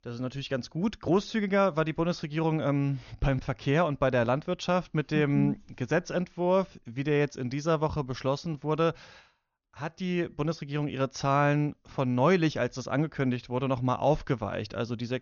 Das ist natürlich ganz gut. Großzügiger war die Bundesregierung ähm, beim Verkehr und bei der Landwirtschaft mit dem mhm. Gesetzentwurf, wie der jetzt in dieser Woche beschlossen wurde hat die Bundesregierung ihre Zahlen von neulich, als das angekündigt wurde, nochmal aufgeweicht. Also die